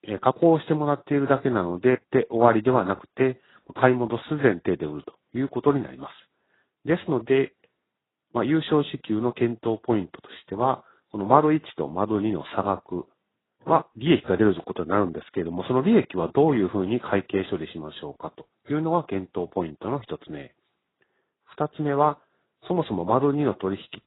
、加工をしてもらっているだけなので,で、終わりではなくて、買い戻す前提で売るということになります。ですので、優勝支給の検討ポイントとしては、この01と02の差額は利益が出ることになるんですけれども、その利益はどういうふうに会計処理しましょうかというのが検討ポイントの1つ目。2つ目は、そもそも二の取引